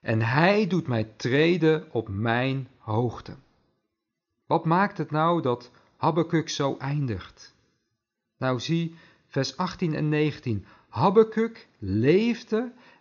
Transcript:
en hij doet mij treden op mijn hoogte. Wat maakt het nou dat Habekuk zo eindigt? Nou zie vers 18 en 19. Habekuk leefde